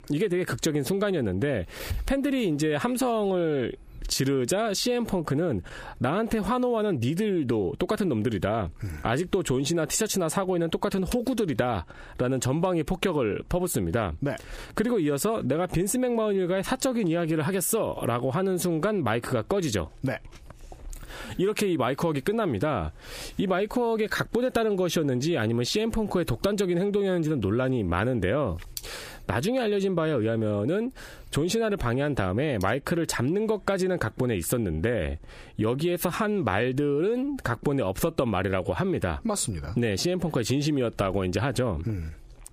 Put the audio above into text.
이게 되게 극적인 순간이었는데 팬들이 이제 함성을 지르자 CM 펑크는 나한테 환호하는 니들도 똑같은 놈들이다. 아직도 존시나 티셔츠나 사고 있는 똑같은 호구들이다. 라는 전방의 폭격을 퍼붓습니다. 네. 그리고 이어서 내가 빈스 맥 마운일과의 사적인 이야기를 하겠어. 라고 하는 순간 마이크가 꺼지죠. 네. 이렇게 이 마이크웍이 끝납니다. 이마이크웍의각본에 따른 것이었는지 아니면 CM 펑크의 독단적인 행동이었는지는 논란이 많은데요. 나중에 알려진 바에 의하면 은 존시나를 방해한 다음에 마이크를 잡는 것까지는 각본에 있었는데 여기에서 한 말들은 각본에 없었던 말이라고 합니다. 맞습니다. 네, CM 펑크의 진심이었다고 이제 하죠.